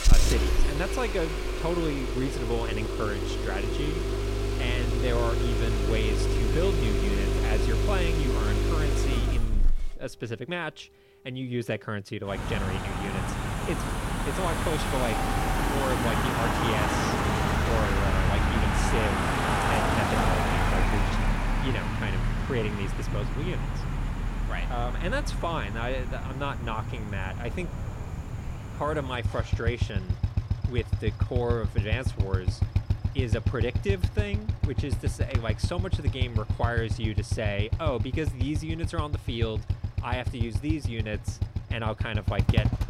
uh, cities. And that's like a totally reasonable and encouraged strategy and there are even ways to build new units as you're playing you earn currency in a specific match and you use that currency to like generate new units it's it's a lot closer to like more of like the rts or uh, like even civ me- methodology of like you're just you know kind of creating these disposable units right um, and that's fine I, i'm not knocking that i think part of my frustration with the core of advanced wars is a predictive thing which is to say like so much of the game requires you to say oh because these units are on the field i have to use these units and i'll kind of like get